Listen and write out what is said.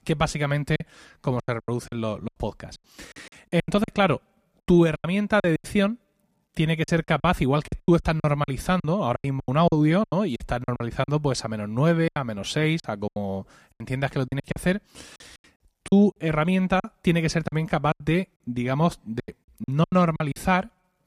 que es básicamente cómo se reproducen los, los podcasts. Entonces, claro, tu herramienta de edición tiene que ser capaz, igual que tú estás normalizando ahora mismo un audio, ¿no? y estás normalizando pues a menos 9, a menos 6, a como entiendas que lo tienes que hacer, tu herramienta tiene que ser también capaz de, digamos, de no normalizar.